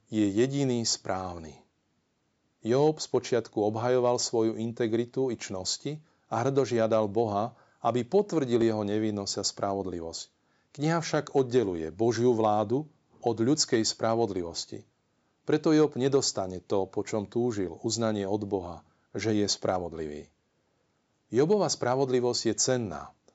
je jediný správny. Job spočiatku obhajoval svoju integritu i čnosti a hrdo žiadal Boha, aby potvrdil jeho nevinnosť a spravodlivosť. Kniha však oddeluje Božiu vládu od ľudskej spravodlivosti. Preto Job nedostane to, po čom túžil uznanie od Boha, že je spravodlivý. Jobova spravodlivosť je cenná,